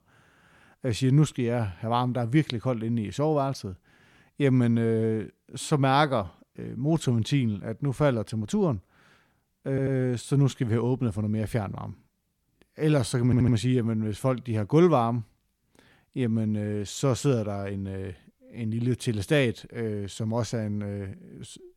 og siger, nu skal jeg have varme, der er virkelig koldt inde i soveværelset, jamen øh, så mærker øh, motorventilen, at nu falder temperaturen, øh, så nu skal vi have åbnet for noget mere fjernvarme. Ellers så kan man sige, at hvis folk de har gulvvarme, jamen øh, så sidder der en, øh, en lille telestat, øh, som også er en,